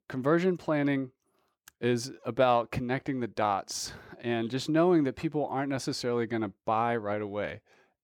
conversion planning is about connecting the dots and just knowing that people aren't necessarily gonna buy right away.